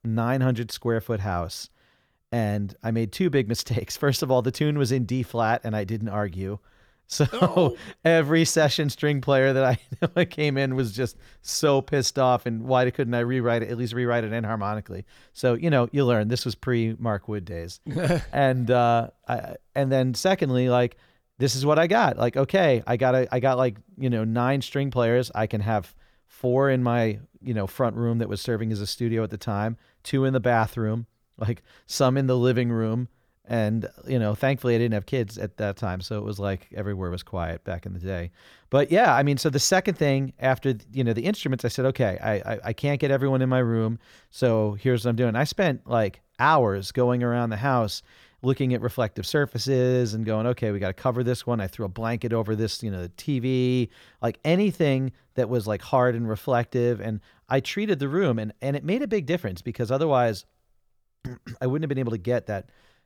900 square foot house. And I made two big mistakes. First of all, the tune was in D flat, and I didn't argue. So every session string player that I came in was just so pissed off and why couldn't I rewrite it at least rewrite it in harmonically? So, you know, you learn. This was pre-Mark Wood days. and uh, I, and then secondly, like, this is what I got. Like, okay, I got a, I got like, you know, nine string players. I can have four in my, you know, front room that was serving as a studio at the time, two in the bathroom, like some in the living room and you know thankfully i didn't have kids at that time so it was like everywhere was quiet back in the day but yeah i mean so the second thing after you know the instruments i said okay i, I, I can't get everyone in my room so here's what i'm doing i spent like hours going around the house looking at reflective surfaces and going okay we got to cover this one i threw a blanket over this you know the tv like anything that was like hard and reflective and i treated the room and and it made a big difference because otherwise i wouldn't have been able to get that